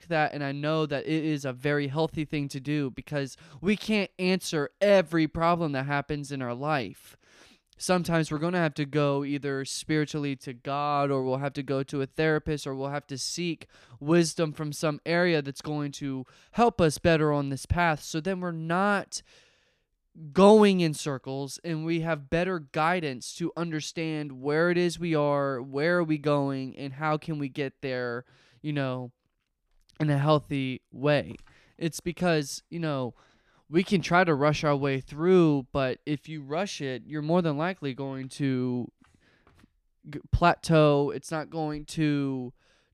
that, and I know that it is a very healthy thing to do because we can't answer every problem that happens in our life. Sometimes we're going to have to go either spiritually to God, or we'll have to go to a therapist, or we'll have to seek wisdom from some area that's going to help us better on this path. So then we're not. Going in circles, and we have better guidance to understand where it is we are, where are we going, and how can we get there, you know, in a healthy way. It's because, you know, we can try to rush our way through, but if you rush it, you're more than likely going to plateau. It's not going to.